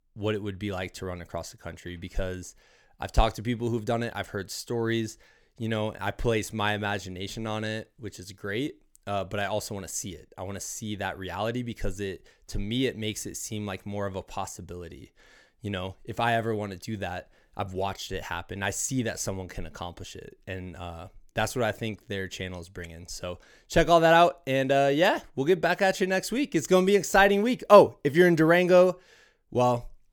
What it would be like to run across the country because I've talked to people who've done it. I've heard stories. You know, I place my imagination on it, which is great, uh, but I also want to see it. I want to see that reality because it, to me, it makes it seem like more of a possibility. You know, if I ever want to do that, I've watched it happen. I see that someone can accomplish it. And uh, that's what I think their channel is bringing. So check all that out. And uh, yeah, we'll get back at you next week. It's going to be an exciting week. Oh, if you're in Durango, well,